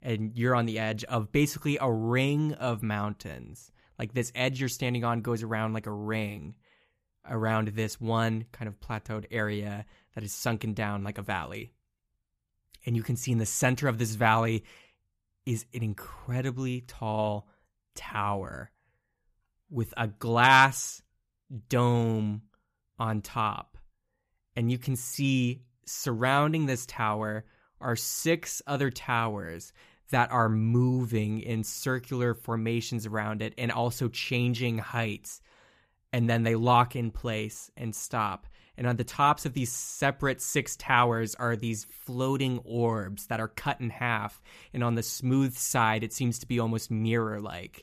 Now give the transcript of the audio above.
and you're on the edge of basically a ring of mountains. Like this edge you're standing on goes around like a ring around this one kind of plateaued area that is sunken down like a valley. And you can see in the center of this valley is an incredibly tall tower with a glass dome on top. And you can see surrounding this tower are six other towers that are moving in circular formations around it and also changing heights and then they lock in place and stop and on the tops of these separate six towers are these floating orbs that are cut in half and on the smooth side it seems to be almost mirror like